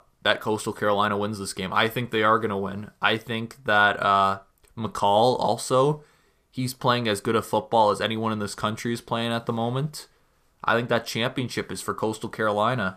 bet Coastal Carolina wins this game. I think they are gonna win. I think that uh, McCall also, he's playing as good a football as anyone in this country is playing at the moment. I think that championship is for Coastal Carolina.